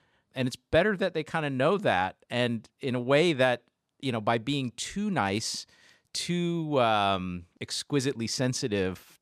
And it's better that they kind of know that. And in a way that, you know, by being too nice, too um, exquisitely sensitive